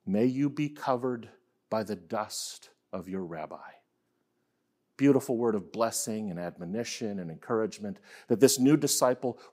may you be covered by the dust of your rabbi. Beautiful word of blessing and admonition and encouragement that this new disciple